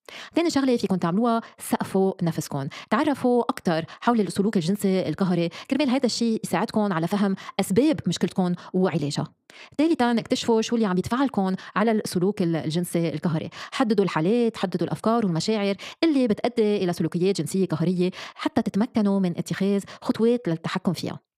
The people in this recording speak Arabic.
تاني شغلة فيكن تعملوها سقفوا نفسكن تعرفوا أكتر حول السلوك الجنسي القهري كرمال هذا الشيء يساعدكن على فهم أسباب مشكلتكن وعلاجها ثالثا اكتشفوا شو اللي عم يتفاعلكم على السلوك الجنسي القهري حددوا الحالات حددوا الافكار والمشاعر اللي بتؤدي الى سلوكيات جنسيه قهريه حتى تتمكنوا من اتخاذ خطوات للتحكم فيها